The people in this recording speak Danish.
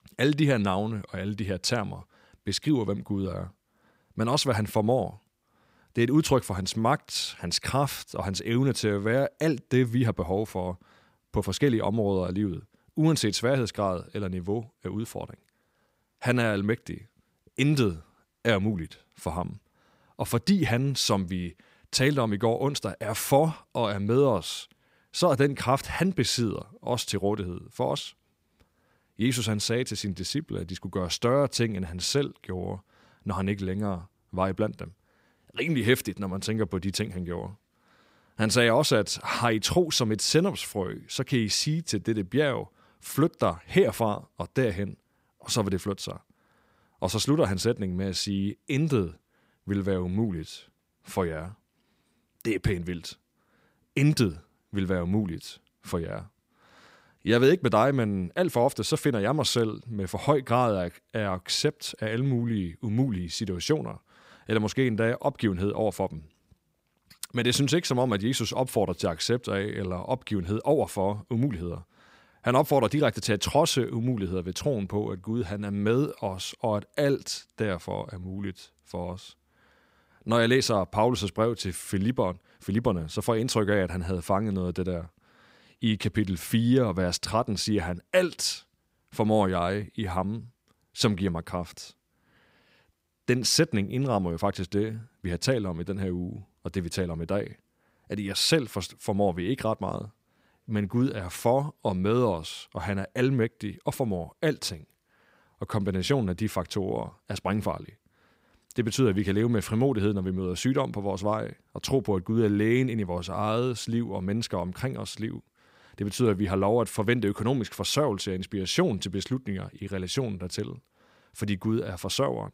Alle de her navne og alle de her termer beskriver, hvem Gud er, men også hvad han formår. Det er et udtryk for hans magt, hans kraft og hans evne til at være alt det, vi har behov for på forskellige områder af livet, uanset sværhedsgrad eller niveau af udfordring. Han er almægtig. Intet er umuligt for ham. Og fordi han, som vi talte om i går onsdag, er for og er med os, så er den kraft, han besidder, også til rådighed for os. Jesus han sagde til sine disciple, at de skulle gøre større ting, end han selv gjorde, når han ikke længere var i blandt dem rimelig hæftigt, når man tænker på de ting, han gjorde. Han sagde også, at har I tro som et sendomsfrø, så kan I sige til dette bjerg, flytter dig herfra og derhen, og så vil det flytte sig. Og så slutter hans sætningen med at sige, intet vil være umuligt for jer. Det er pænt vildt. Intet vil være umuligt for jer. Jeg ved ikke med dig, men alt for ofte så finder jeg mig selv med for høj grad af accept af alle mulige umulige situationer eller måske endda opgivenhed over for dem. Men det synes ikke som om, at Jesus opfordrer til accept af eller opgivenhed over for umuligheder. Han opfordrer direkte til at trodse umuligheder ved troen på, at Gud han er med os, og at alt derfor er muligt for os. Når jeg læser Paulus' brev til Filipperne, så får jeg indtryk af, at han havde fanget noget af det der. I kapitel 4, vers 13, siger han, alt formår jeg i ham, som giver mig kraft den sætning indrammer jo faktisk det, vi har talt om i den her uge, og det vi taler om i dag. At i os selv forst- formår vi ikke ret meget, men Gud er for og med os, og han er almægtig og formår alting. Og kombinationen af de faktorer er springfarlig. Det betyder, at vi kan leve med frimodighed, når vi møder sygdom på vores vej, og tro på, at Gud er lægen ind i vores eget liv og mennesker og omkring os liv. Det betyder, at vi har lov at forvente økonomisk forsørgelse og inspiration til beslutninger i relationen dertil, fordi Gud er forsørgeren.